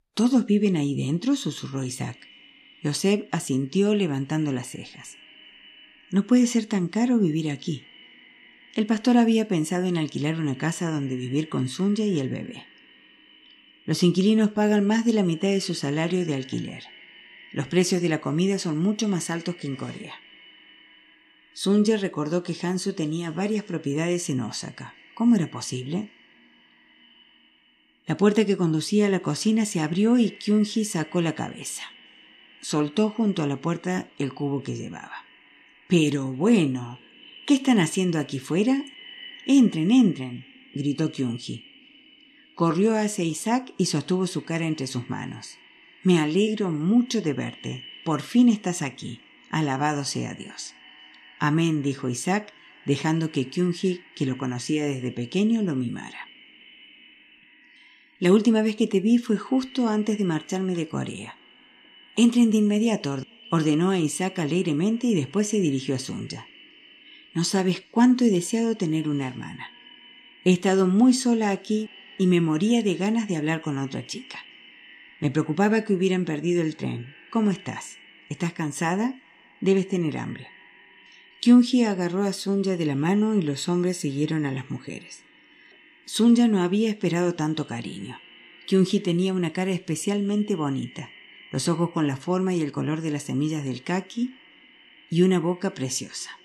¿Todos viven ahí dentro? susurró Isaac. Joseph asintió levantando las cejas. No puede ser tan caro vivir aquí. El pastor había pensado en alquilar una casa donde vivir con Sunya y el bebé. Los inquilinos pagan más de la mitad de su salario de alquiler. Los precios de la comida son mucho más altos que en Corea. Sunya recordó que Hansu tenía varias propiedades en Osaka. ¿Cómo era posible? La puerta que conducía a la cocina se abrió y Kyunji sacó la cabeza. Soltó junto a la puerta el cubo que llevaba. Pero bueno, ¿qué están haciendo aquí fuera? Entren, entren, gritó Kyunji. Corrió hacia Isaac y sostuvo su cara entre sus manos. Me alegro mucho de verte, por fin estás aquí, alabado sea Dios. Amén, dijo Isaac, dejando que Kyunji, que lo conocía desde pequeño, lo mimara. La última vez que te vi fue justo antes de marcharme de Corea. Entren de inmediato ordenó a Isaka alegremente y después se dirigió a Sunya. No sabes cuánto he deseado tener una hermana. He estado muy sola aquí y me moría de ganas de hablar con otra chica. Me preocupaba que hubieran perdido el tren. ¿Cómo estás? ¿Estás cansada? Debes tener hambre. Kyung agarró a Sunya de la mano y los hombres siguieron a las mujeres. Sunya no había esperado tanto cariño. Kyunji tenía una cara especialmente bonita, los ojos con la forma y el color de las semillas del caqui y una boca preciosa.